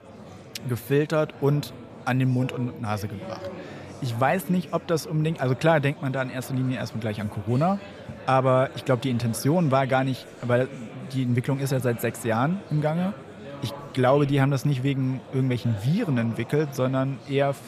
gefiltert und. An den Mund und Nase gebracht. Ich weiß nicht, ob das unbedingt, also klar, denkt man da in erster Linie erstmal gleich an Corona, aber ich glaube, die Intention war gar nicht, weil die Entwicklung ist ja seit sechs Jahren im Gange. Ich glaube, die haben das nicht wegen irgendwelchen Viren entwickelt, sondern eher